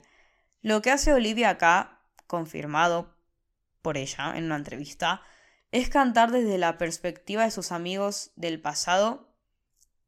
Lo que hace Olivia acá, confirmado, por ella, en una entrevista, es cantar desde la perspectiva de sus amigos del pasado,